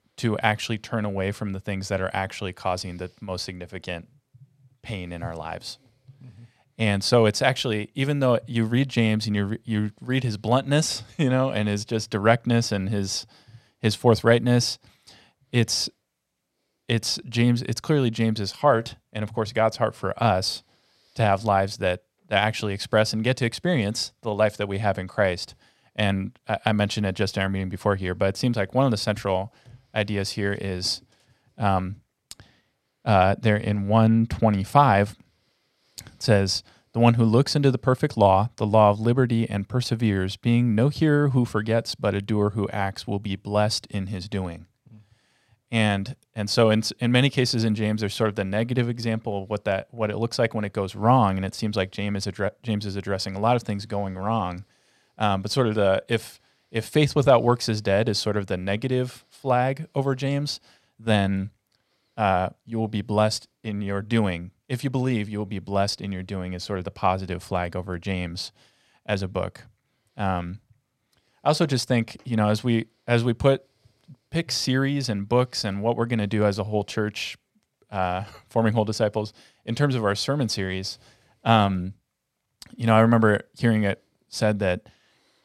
to actually turn away from the things that are actually causing the most significant pain in our lives. Mm-hmm. And so, it's actually even though you read James and you re- you read his bluntness, you know, and his just directness and his his forthrightness, it's it's, James, it's clearly James's heart, and of course, God's heart for us to have lives that, that actually express and get to experience the life that we have in Christ. And I, I mentioned it just in our meeting before here, but it seems like one of the central ideas here is um, uh, there in 125, it says, "The one who looks into the perfect law, the law of liberty and perseveres, being no hearer who forgets but a doer who acts will be blessed in his doing." And, and so in, in many cases in James there's sort of the negative example of what that what it looks like when it goes wrong and it seems like James is addre- James is addressing a lot of things going wrong um, but sort of the if if faith without works is dead is sort of the negative flag over James then uh, you will be blessed in your doing if you believe you will be blessed in your doing is sort of the positive flag over James as a book um, I also just think you know as we as we put, pick series and books and what we're going to do as a whole church uh, forming whole disciples in terms of our sermon series um, you know i remember hearing it said that